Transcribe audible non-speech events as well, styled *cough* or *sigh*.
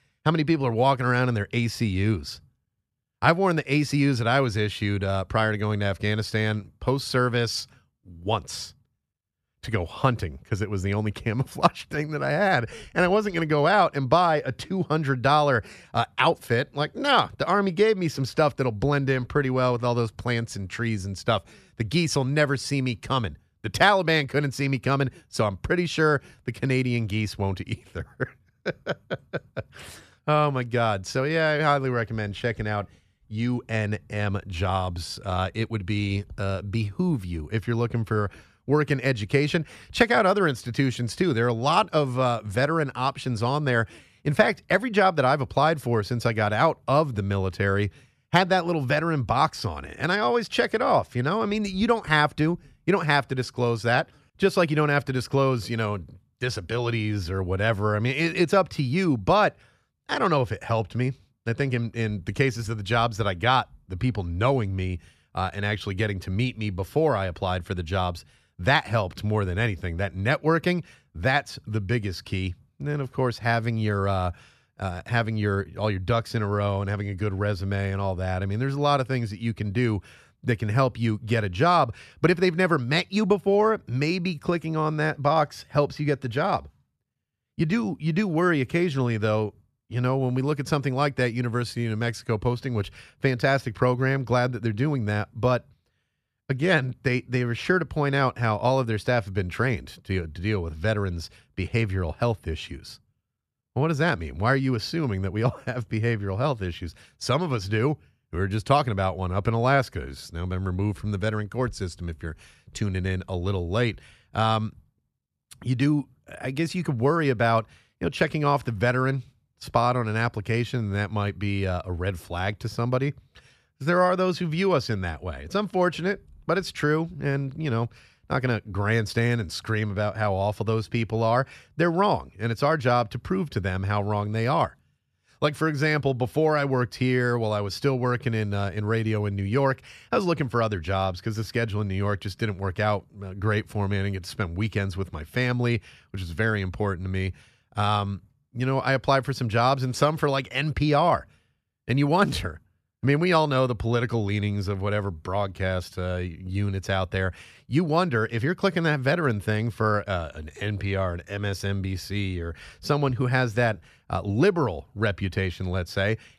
how many people are walking around in their ACUs? I've worn the ACUs that I was issued uh, prior to going to Afghanistan post service once. To go hunting because it was the only camouflage thing that I had. And I wasn't going to go out and buy a $200 uh, outfit. Like, no, nah, the army gave me some stuff that'll blend in pretty well with all those plants and trees and stuff. The geese will never see me coming. The Taliban couldn't see me coming. So I'm pretty sure the Canadian geese won't either. *laughs* oh my God. So yeah, I highly recommend checking out UNM jobs. Uh, it would be uh, behoove you if you're looking for. Work in education. Check out other institutions too. There are a lot of uh, veteran options on there. In fact, every job that I've applied for since I got out of the military had that little veteran box on it. And I always check it off. You know, I mean, you don't have to. You don't have to disclose that. Just like you don't have to disclose, you know, disabilities or whatever. I mean, it, it's up to you. But I don't know if it helped me. I think in, in the cases of the jobs that I got, the people knowing me uh, and actually getting to meet me before I applied for the jobs that helped more than anything that networking that's the biggest key and then of course having your uh, uh having your all your ducks in a row and having a good resume and all that i mean there's a lot of things that you can do that can help you get a job but if they've never met you before maybe clicking on that box helps you get the job you do you do worry occasionally though you know when we look at something like that university of new mexico posting which fantastic program glad that they're doing that but Again, they, they were sure to point out how all of their staff have been trained to, to deal with veterans' behavioral health issues. Well, what does that mean? Why are you assuming that we all have behavioral health issues? Some of us do. We were just talking about one up in Alaska. It's now been removed from the veteran court system if you're tuning in a little late. Um, you do, I guess you could worry about, you know, checking off the veteran spot on an application and that might be uh, a red flag to somebody. There are those who view us in that way. It's unfortunate. But it's true, and you know, not going to grandstand and scream about how awful those people are. They're wrong, and it's our job to prove to them how wrong they are. Like for example, before I worked here, while I was still working in uh, in radio in New York, I was looking for other jobs because the schedule in New York just didn't work out great for me, and get to spend weekends with my family, which is very important to me. Um, you know, I applied for some jobs, and some for like NPR, and you wonder. I mean, we all know the political leanings of whatever broadcast uh, unit's out there. You wonder if you're clicking that veteran thing for uh, an NPR, an MSNBC, or someone who has that uh, liberal reputation, let's say,